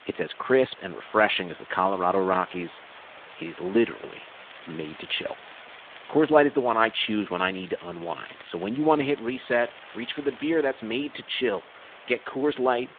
It's as crisp and refreshing as the Colorado Rockies. It is literally made to chill. Coors Light is the one I choose when I need to unwind. So when you want to hit reset, Reach for the beer that's made to chill. Get Coors Light